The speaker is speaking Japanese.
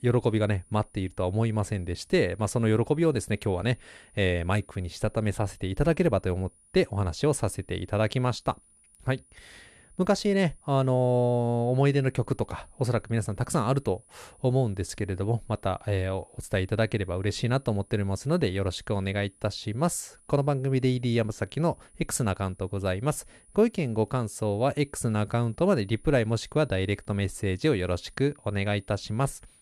喜びがね、待っているとは思いませんでして。ま、その喜びをですね、今日はね、マイクにしたためさせていただければと思ってお話をさせていただきました。はい。昔ね、あのー、思い出の曲とか、おそらく皆さんたくさんあると思うんですけれども、また、えー、お伝えいただければ嬉しいなと思っておりますので、よろしくお願いいたします。この番組でイリーアム先の X のアカウントございます。ご意見、ご感想は X のアカウントまでリプライもしくはダイレクトメッセージをよろしくお願いいたします